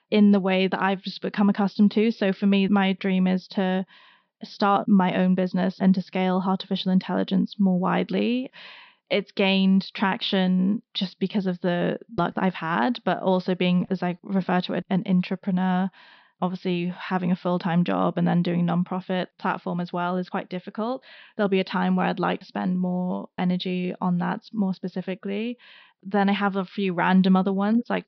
in the way that I've just become accustomed to. So for me, my dream is to start my own business and to scale artificial intelligence more widely. It's gained traction just because of the luck that I've had, but also being as I refer to it an entrepreneur, obviously having a full-time job and then doing nonprofit platform as well is quite difficult. There'll be a time where I'd like to spend more energy on that more specifically. Then I have a few random other ones, like